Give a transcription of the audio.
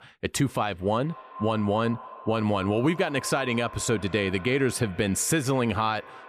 at 251 one, one. Well, we've got an exciting episode today. The Gators have been sizzling hot